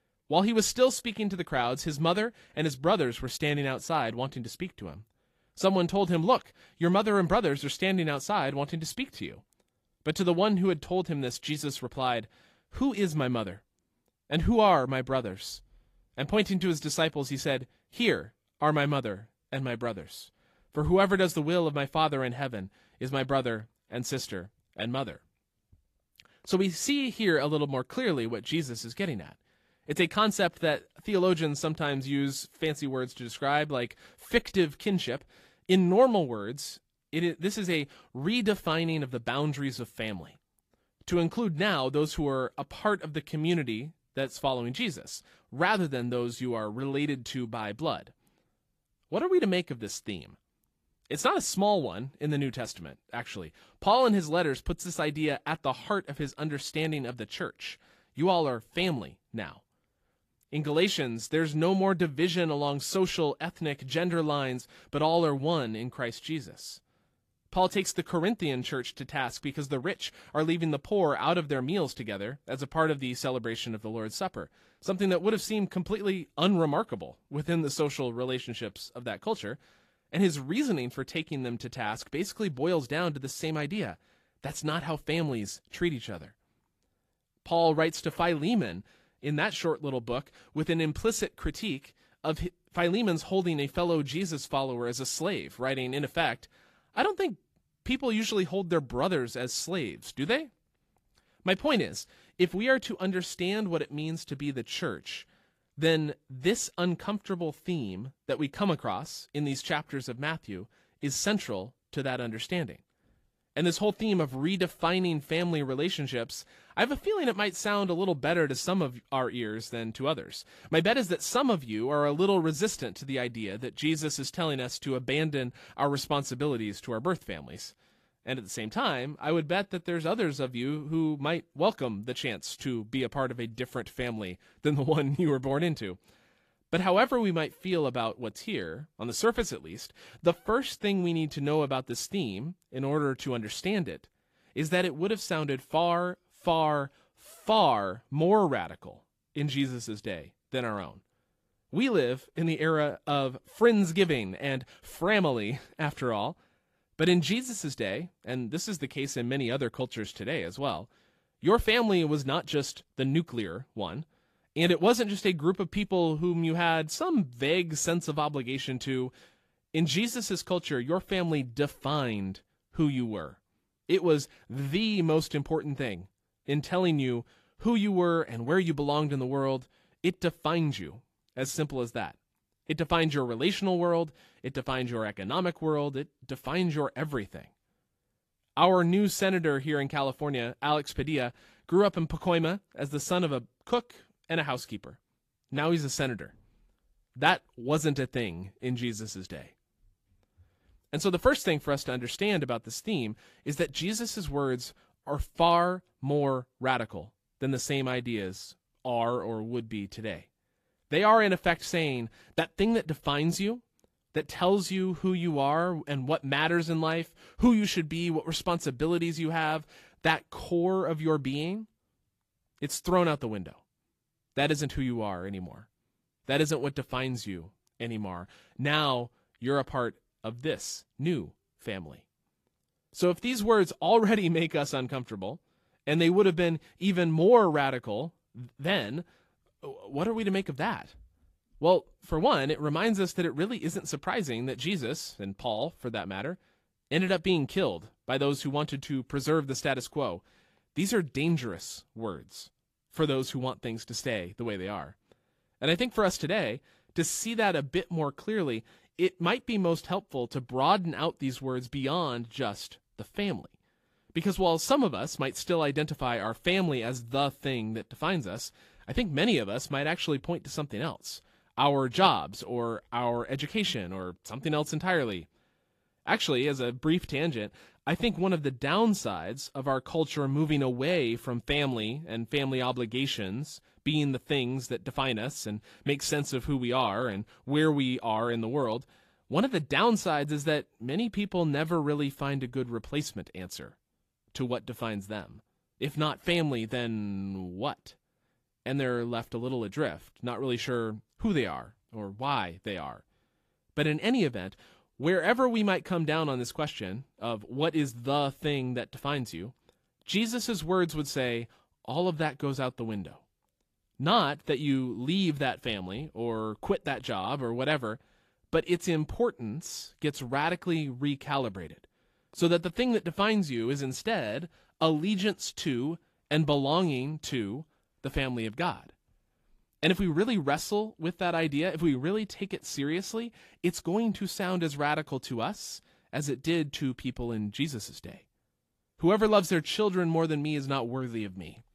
While he was still speaking to the crowds, his mother and his brothers were standing outside wanting to speak to him. Someone told him, Look, your mother and brothers are standing outside wanting to speak to you. But to the one who had told him this, Jesus replied, Who is my mother? And who are my brothers? And pointing to his disciples, he said, Here are my mother and my brothers. For whoever does the will of my Father in heaven is my brother and sister and mother. So we see here a little more clearly what Jesus is getting at. It's a concept that theologians sometimes use fancy words to describe, like fictive kinship. In normal words, it is, this is a redefining of the boundaries of family. To include now those who are a part of the community. That's following Jesus, rather than those you are related to by blood. What are we to make of this theme? It's not a small one in the New Testament, actually. Paul, in his letters, puts this idea at the heart of his understanding of the church. You all are family now. In Galatians, there's no more division along social, ethnic, gender lines, but all are one in Christ Jesus. Paul takes the Corinthian church to task because the rich are leaving the poor out of their meals together as a part of the celebration of the Lord's supper something that would have seemed completely unremarkable within the social relationships of that culture and his reasoning for taking them to task basically boils down to the same idea that's not how families treat each other Paul writes to Philemon in that short little book with an implicit critique of Philemon's holding a fellow Jesus follower as a slave writing in effect I don't think People usually hold their brothers as slaves, do they? My point is if we are to understand what it means to be the church, then this uncomfortable theme that we come across in these chapters of Matthew is central to that understanding. And this whole theme of redefining family relationships, I have a feeling it might sound a little better to some of our ears than to others. My bet is that some of you are a little resistant to the idea that Jesus is telling us to abandon our responsibilities to our birth families. And at the same time, I would bet that there's others of you who might welcome the chance to be a part of a different family than the one you were born into. But however we might feel about what's here, on the surface at least, the first thing we need to know about this theme in order to understand it is that it would have sounded far, far, far more radical in Jesus' day than our own. We live in the era of friendsgiving and family, after all. But in Jesus' day, and this is the case in many other cultures today as well, your family was not just the nuclear one. And it wasn't just a group of people whom you had some vague sense of obligation to. In Jesus' culture, your family defined who you were. It was the most important thing in telling you who you were and where you belonged in the world. It defined you, as simple as that. It defined your relational world. It defines your economic world. It defines your everything. Our new senator here in California, Alex Padilla, grew up in Pacoima as the son of a cook. And a housekeeper. Now he's a senator. That wasn't a thing in Jesus's day. And so the first thing for us to understand about this theme is that Jesus's words are far more radical than the same ideas are or would be today. They are, in effect, saying that thing that defines you, that tells you who you are and what matters in life, who you should be, what responsibilities you have, that core of your being, it's thrown out the window. That isn't who you are anymore. That isn't what defines you anymore. Now you're a part of this new family. So, if these words already make us uncomfortable, and they would have been even more radical then, what are we to make of that? Well, for one, it reminds us that it really isn't surprising that Jesus, and Paul for that matter, ended up being killed by those who wanted to preserve the status quo. These are dangerous words. For those who want things to stay the way they are. And I think for us today, to see that a bit more clearly, it might be most helpful to broaden out these words beyond just the family. Because while some of us might still identify our family as the thing that defines us, I think many of us might actually point to something else our jobs, or our education, or something else entirely. Actually, as a brief tangent, I think one of the downsides of our culture moving away from family and family obligations being the things that define us and make sense of who we are and where we are in the world, one of the downsides is that many people never really find a good replacement answer to what defines them. If not family, then what? And they're left a little adrift, not really sure who they are or why they are. But in any event, Wherever we might come down on this question of what is the thing that defines you, Jesus' words would say, all of that goes out the window. Not that you leave that family or quit that job or whatever, but its importance gets radically recalibrated so that the thing that defines you is instead allegiance to and belonging to the family of God. And if we really wrestle with that idea, if we really take it seriously, it's going to sound as radical to us as it did to people in Jesus' day. Whoever loves their children more than me is not worthy of me.